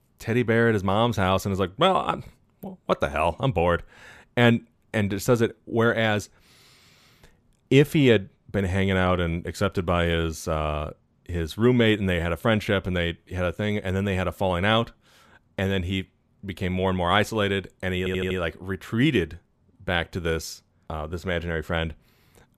teddy bear at his mom's house and he's like well, I'm, well what the hell i'm bored and and just does it whereas if he had been hanging out and accepted by his uh, his roommate, and they had a friendship, and they had a thing, and then they had a falling out, and then he became more and more isolated, and he like retreated back to this uh, this imaginary friend